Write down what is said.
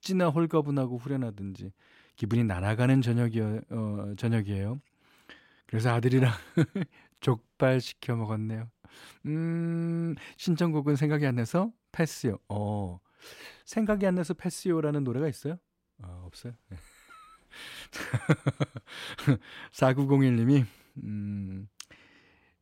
홀가분하고 후련하든지, 기분이 날아가는 저녁이, 어, 저녁이에요. 그래서 아들이랑 족발 시켜 먹었네요. 음, 신청곡은 생각이 안 나서 패스요. 어, 생각이 안 나서 패스요라는 노래가 있어요? 아, 없어요. 네. 4901님이, 음,